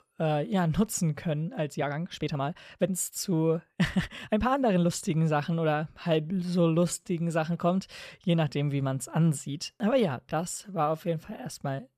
äh, ja, nutzen können als Jahrgang später mal, wenn es zu... ein paar anderen lustigen Sachen oder halb so lustigen Sachen kommt, je nachdem, wie man es ansieht. Aber ja, das war auf jeden Fall erstmal